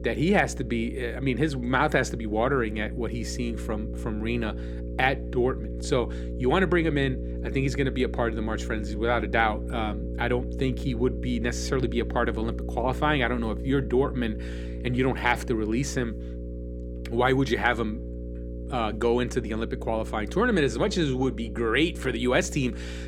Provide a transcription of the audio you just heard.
that he has to be I mean his mouth has to be watering at what he's seeing from from Reina. At Dortmund, so you want to bring him in? I think he's going to be a part of the March frenzy, without a doubt. Um, I don't think he would be necessarily be a part of Olympic qualifying. I don't know if you're Dortmund and you don't have to release him. Why would you have him uh, go into the Olympic qualifying tournament? As much as it would be great for the U.S. team